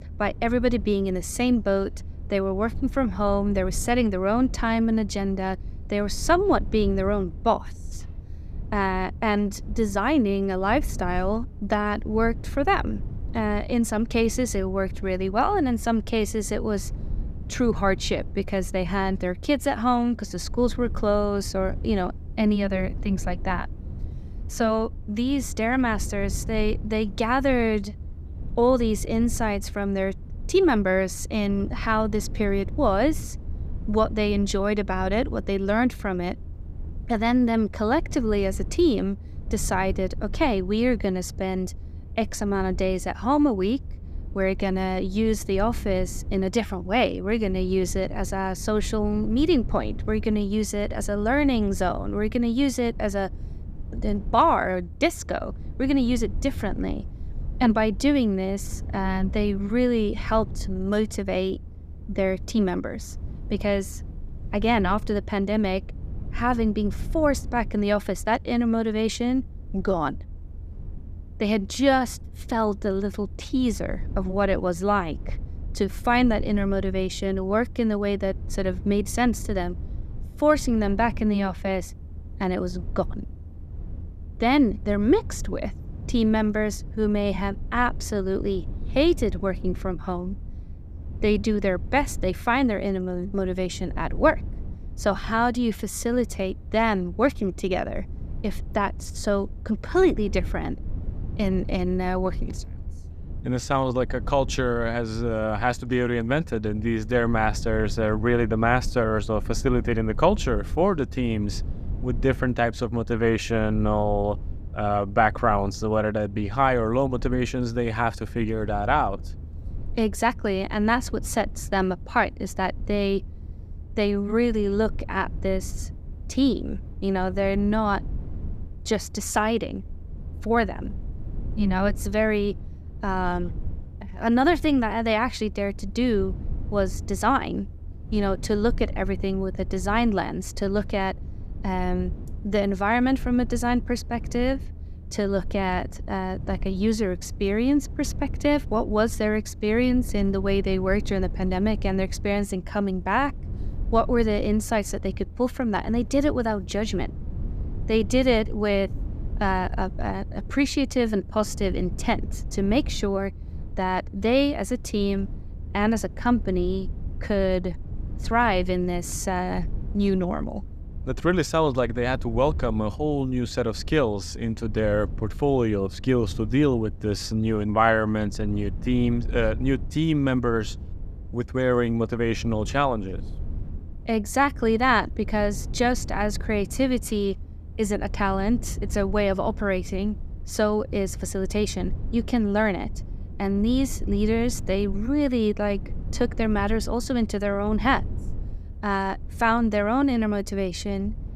by everybody being in the same boat. They were working from home. They were setting their own time and agenda. They were somewhat being their own boss uh, and designing a lifestyle that worked for them. Uh, in some cases, it worked really well, and in some cases, it was true hardship because they had their kids at home because the schools were closed, or you know, any other things like that. So these daremasters, they they gathered. All these insights from their team members in how this period was, what they enjoyed about it, what they learned from it. And then them collectively as a team decided okay, we're going to spend X amount of days at home a week. We're going to use the office in a different way. We're going to use it as a social meeting point. We're going to use it as a learning zone. We're going to use it as a bar or disco. We're going to use it differently. And by doing this, uh, they really helped motivate their team members. Because again, after the pandemic, having been forced back in the office, that inner motivation gone. They had just felt a little teaser of what it was like to find that inner motivation, work in the way that sort of made sense to them, forcing them back in the office, and it was gone. Then they're mixed with. Team members who may have absolutely hated working from home—they do their best. They find their inner motivation at work. So, how do you facilitate them working together if that's so completely different in in uh, working styles? And it sounds like a culture has uh, has to be reinvented, and these their masters are really the masters of facilitating the culture for the teams with different types of motivational. Uh, backgrounds, so whether that be high or low motivations, they have to figure that out. Exactly. And that's what sets them apart is that they, they really look at this team. You know, they're not just deciding for them. You know, it's very, um, another thing that they actually dared to do was design, you know, to look at everything with a design lens, to look at, um, the environment from a design perspective, to look at uh, like a user experience perspective. What was their experience in the way they worked during the pandemic and their experience in coming back? What were the insights that they could pull from that? And they did it without judgment. They did it with uh, a, a appreciative and positive intent to make sure that they, as a team and as a company, could thrive in this uh, new normal. That really sounds like they had to welcome a whole new set of skills into their portfolio of skills to deal with this new environment and new teams, uh, new team members, with varying motivational challenges. Exactly that, because just as creativity isn't a talent, it's a way of operating. So is facilitation. You can learn it. And these leaders, they really like took their matters also into their own head. Uh, found their own inner motivation